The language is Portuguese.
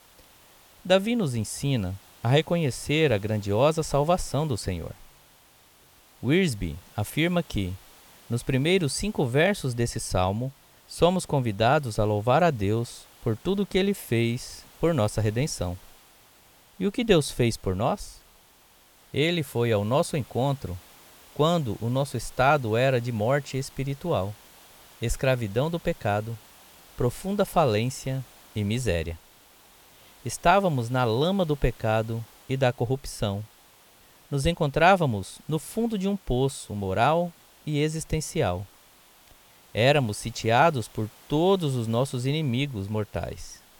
Davi nos ensina a reconhecer a grandiosa salvação do Senhor. Wiersbe afirma que, nos primeiros cinco versos desse Salmo, somos convidados a louvar a Deus por tudo o que Ele fez por nossa redenção. E o que Deus fez por nós? Ele foi ao nosso encontro quando o nosso estado era de morte espiritual, escravidão do pecado, profunda falência e miséria. Estávamos na lama do pecado e da corrupção. Nos encontrávamos no fundo de um poço moral e existencial. Éramos sitiados por todos os nossos inimigos mortais.